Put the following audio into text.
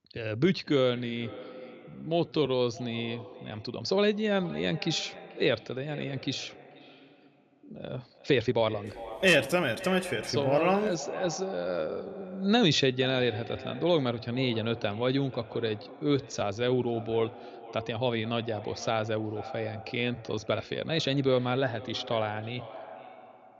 bügykölni, motorozni, nem tudom. Szóval egy ilyen, ilyen kis, érted, egy ilyen kis ö, férfi barlang. Értem, értem, egy férfi van. Szóval ez, ez nem is egy ilyen elérhetetlen dolog, mert hogyha négyen-öten vagyunk, akkor egy 500 euróból, tehát ilyen havi nagyjából 100 euró fejenként, az beleférne, és ennyiből már lehet is találni